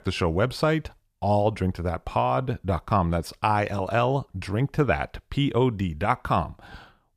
the show website, alldrinktothatpod.com. That's I L L, drinktothatpod.com.